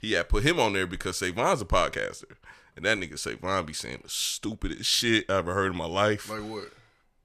He had put him on there because Savon's a podcaster. And that nigga Savon be saying the stupidest shit I ever heard in my life. Like what?